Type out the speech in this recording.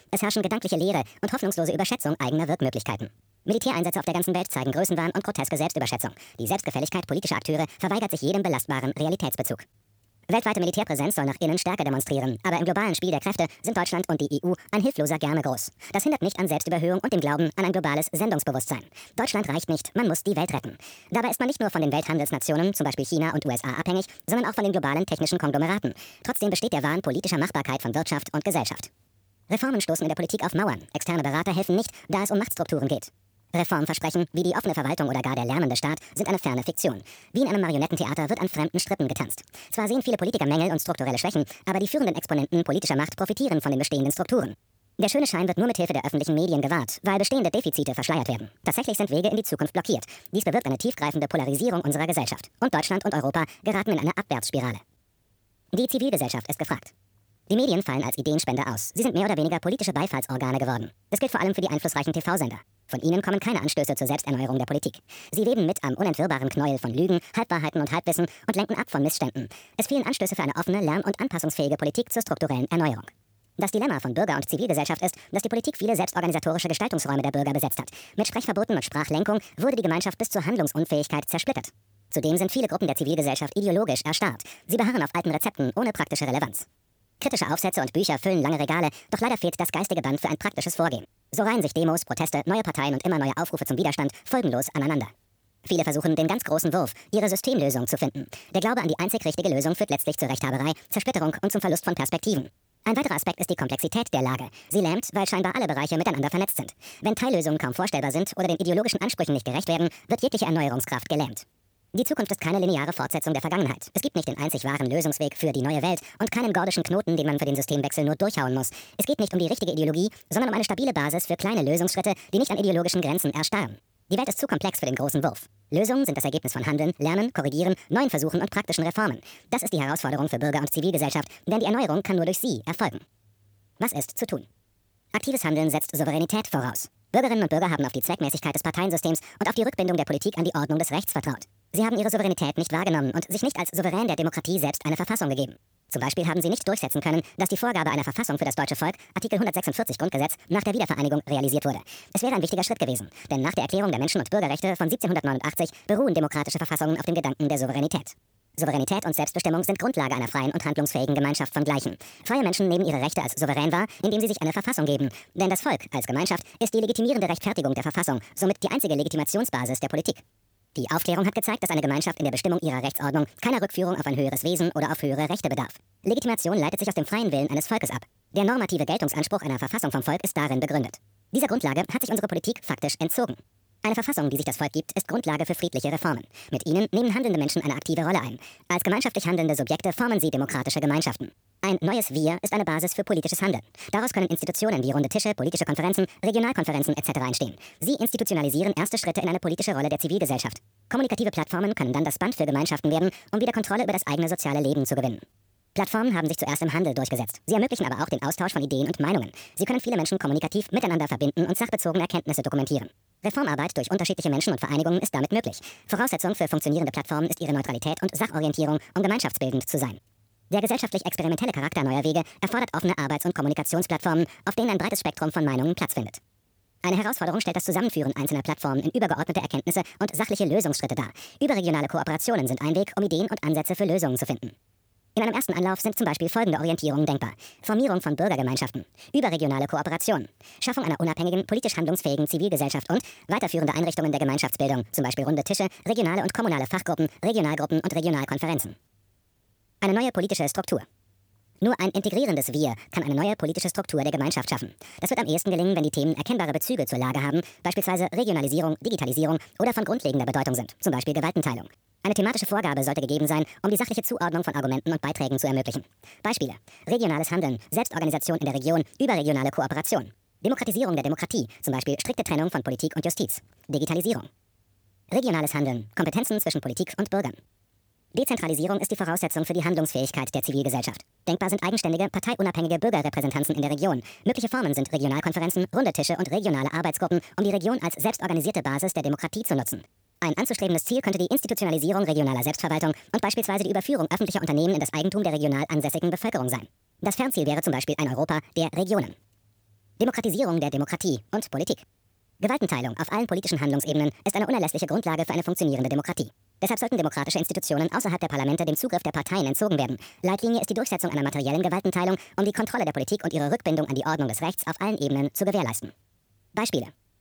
es herrschen gedankliche Leere und hoffnungslose Überschätzung eigener Wirkmöglichkeiten. Militäreinsätze auf der ganzen Welt zeigen Größenwahn und groteske Selbstüberschätzung. Die Selbstgefälligkeit politischer Akteure verweigert sich jedem belastbaren Realitätsbezug. Weltweite Militärpräsenz soll nach innen stärker demonstrieren, aber im globalen Spiel der Kräfte sind Deutschland und die EU ein hilfloser Gerne groß. Das hindert nicht an Selbstüberhöhung und dem Glauben an ein globales Sendungsbewusstsein. Deutschland reicht nicht, man muss die Welt retten. Dabei ist man nicht nur von den Welthandelsnationen, zum Beispiel China und USA, abhängig, sondern auch von den globalen technischen Konglomeraten. Trotzdem besteht der Wahn politischer Machbarkeit von Wirtschaft und Gesellschaft. Reformen stoßen in der Politik auf Mauern. Externe Berater helfen nicht, da es um Machtstrukturen geht. Reformversprechen, wie die offene Verwaltung oder gar der lernende Staat, sind eine ferne Fiktion. Wie in einem Marionettentheater wird an fremden Strippen getanzt. Zwar sehen viele Politiker Mängel und strukturelle Schwächen, aber die führenden Exponenten politischer Macht profitieren von den bestehenden Strukturen. Der schöne Schein wird nur mit Hilfe der öffentlichen Medien gewahrt, weil bestehende Defizite verschleiert werden. Tatsächlich sind Wege in die Zukunft blockiert. Dies bewirkt eine tiefgreifende Polarisierung unserer Gesellschaft. Und Deutschland und Europa geraten in eine Abwärtsspirale. Die Zivilgesellschaft ist gefragt. Die Medien fallen als Ideenspender aus. Sie sind mehr oder weniger politische Beifallsorgane geworden. Das gilt vor allem für die einflussreichen TV-Sender. Von ihnen kommen keine Anstöße zur Selbsterneuerung der Politik. Sie weben mit am unentwirrbaren Knäuel von Lügen, Halbwahrheiten und Halbwissen und lenken ab von Missständen. Es fehlen Anstöße für eine offene, lern- und anpassungsfähige Politik zur strukturellen Erneuerung. Das Dilemma von Bürger und Zivilgesellschaft ist, dass die Politik viele selbstorganisatorische Gestaltungsräume der Bürger besetzt hat. Mit Sprechverboten und Sprachlenkung wurde die Gemeinschaft bis zur Handlungsunfähigkeit zersplittert. Zudem sind viele Gruppen der Zivilgesellschaft ideologisch erstarrt. Sie beharren auf alten Rezepten ohne praktische Relevanz. Kritische Aufsätze und Bücher füllen lange Regale, doch leider fehlt das geistige Band für ein praktisches Vorgehen so reihen sich Demos, Proteste, neue Parteien und immer neue Aufrufe zum Widerstand folgenlos aneinander. Viele versuchen den ganz großen Wurf, ihre Systemlösung zu finden. Der Glaube an die einzig richtige Lösung führt letztlich zur Rechthaberei, Zersplitterung und zum Verlust von Perspektiven. Ein weiterer Aspekt ist die Komplexität der Lage. Sie lähmt, weil scheinbar alle Bereiche miteinander vernetzt sind. Wenn Teillösungen kaum vorstellbar sind oder den ideologischen Ansprüchen nicht gerecht werden, wird jegliche Erneuerungskraft gelähmt. Die Zukunft ist keine lineare Fortsetzung der Vergangenheit. Es gibt nicht den einzig wahren Lösungsweg für die neue Welt und keinen gordischen Knoten, den man für den Systemwechsel nur durchhauen muss. Es geht nicht um die richtige Ideologie, sondern um eine stabile Basis für kleine Lösungsschritte, die nicht an ideologischen Grenzen erstarren. Die Welt ist zu komplex für den großen Wurf. Lösungen sind das Ergebnis von Handeln, Lernen, Korrigieren, neuen Versuchen und praktischen Reformen. Das ist die Herausforderung für Bürger und Zivilgesellschaft, denn die Erneuerung kann nur durch sie erfolgen. Was ist zu tun? Aktives Handeln setzt Souveränität voraus. Bürgerinnen und Bürger haben auf die Zweckmäßigkeit des Parteiensystems und auf die Rückbindung der Politik an die Ordnung des Rechts vertraut. Sie haben ihre Souveränität nicht wahrgenommen und sich nicht als Souverän der Demokratie selbst eine Verfassung gegeben. Zum Beispiel haben sie nicht durchsetzen können, dass die Vorgabe einer Verfassung für das deutsche Volk Artikel 146 Grundgesetz nach der Wiedervereinigung realisiert wurde. Es wäre ein wichtiger Schritt gewesen, denn nach der Erklärung der Menschen und Bürgerrechte von 1789 beruhen demokratische Verfassungen auf dem Gedanken der Souveränität. Souveränität und Selbstbestimmung sind Grundlage einer freien und handlungsfähigen Gemeinschaft von Gleichen. Freie Menschen nehmen ihre Rechte als souverän wahr, indem sie sich eine Verfassung geben, denn das Volk als Gemeinschaft ist die legitimierende Rechtfertigung der Verfassung, somit die einzige Legitimationsbasis der Politik. Die Aufklärung hat gezeigt, dass eine Gemeinschaft in der Bestimmung ihrer Rechtsordnung keiner Rückführung auf ein höheres Wesen oder auf höhere Rechte bedarf. Legitimation leitet sich aus dem freien Willen eines Volkes ab. Der normative Geltungsanspruch einer Verfassung vom Volk ist darin begründet. Dieser Grundlage hat sich unsere Politik faktisch entzogen. Eine Verfassung, die sich das Volk gibt, ist Grundlage für friedliche Reformen. Mit ihnen nehmen handelnde Menschen eine aktive Rolle ein. Als gemeinschaftlich handelnde Subjekte formen sie demokratische Gemeinschaften. Ein neues Wir ist eine Basis für politisches Handeln. Daraus können Institutionen wie runde Tische, politische Konferenzen, Regionalkonferenzen etc. entstehen. Sie institutionalisieren erste Schritte in eine politische Rolle der Zivilgesellschaft. Kommunikative Plattformen können dann das Band für Gemeinschaften werden, um wieder Kontrolle über das eigene soziale Leben zu gewinnen. Plattformen haben sich zuerst im Handel durchgesetzt. Sie ermöglichen aber auch den Austausch von Ideen und Meinungen. Sie können viele Menschen kommunikativ miteinander verbinden und sachbezogene Erkenntnisse dokumentieren. Reformarbeit durch unterschiedliche Menschen und Vereinigungen ist damit möglich. Voraussetzung für funktionierende Plattformen ist ihre Neutralität und Sachorientierung, um gemeinschaftsbildend zu sein. Der gesellschaftlich experimentelle Charakter neuer Wege erfordert offene Arbeits- und Kommunikationsplattformen, auf denen ein breites Spektrum von Meinungen Platz findet. Eine Herausforderung stellt das Zusammenführen einzelner Plattformen in übergeordnete Erkenntnisse und sachliche Lösungsschritte dar. Überregionale Kooperationen sind ein Weg, um Ideen und Ansätze für Lösungen zu finden. In einem ersten Anlauf sind zum Beispiel folgende Orientierungen denkbar Formierung von Bürgergemeinschaften. Überregionale Kooperation, Schaffung einer unabhängigen, politisch handlungsfähigen Zivilgesellschaft und weiterführende Einrichtungen der Gemeinschaftsbildung, zum Beispiel runde Tische, regionale und kommunale Fachgruppen, Regionalgruppen und Regionalkonferenzen. Eine neue politische Struktur. Nur ein integrierendes Wir kann eine neue politische Struktur der Gemeinschaft schaffen. Das wird am ehesten gelingen, wenn die Themen erkennbare Bezüge zur Lage haben, beispielsweise Regionalisierung, Digitalisierung oder von grundlegender Bedeutung sind, zum Beispiel Gewaltenteilung. Eine thematische Vorgabe sollte gegeben sein, um die sachliche Zuordnung von Argumenten und Beiträgen zu ermöglichen. Beispiele. Regionales Handeln, Selbstorganisation in der Region, überregionale Kooperation. Demokratisierung der Demokratie, zum Beispiel strikte Trennung von Politik und Justiz. Digitalisierung. Regionales Handeln. Kompetenzen zwischen Politik und Bürgern. Dezentralisierung ist die Voraussetzung für die Handlungsfähigkeit der Zivilgesellschaft. Denkbar sind eigenständige, parteiunabhängige Bürgerrepräsentanzen in der Region. Mögliche Formen sind Regionalkonferenzen, runde Tische und regionale Arbeitsgruppen, um die Region als selbstorganisierte Basis der Demokratie zu nutzen. Ein anzustrebendes Ziel könnte die Institutionalisierung regionaler Selbstverwaltung und beispielsweise die Überführung öffentlicher Unternehmen in das Eigentum der regional ansässigen Bevölkerung sein. Das Fernziel wäre zum Beispiel ein Europa der Regionen. Demokratisierung der Demokratie und Politik Gewaltenteilung auf allen politischen Handlungsebenen ist eine unerlässliche Grundlage für eine funktionierende Demokratie. Deshalb sollten demokratische Institutionen außerhalb der Parlamente dem Zugriff der Parteien entzogen werden. Leitlinie ist die Durchsetzung einer materiellen Gewaltenteilung, um die Kontrolle der Politik und ihre Rückbindung an die Ordnung des Rechts auf allen Ebenen zu gewährleisten. Beispiele